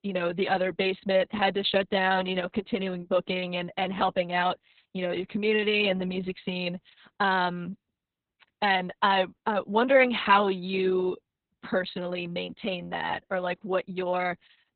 you know, the other basement had to shut down, you know, continuing booking and and helping out you know your community and the music scene. Um, and I, i'm wondering how you personally maintain that, or like what your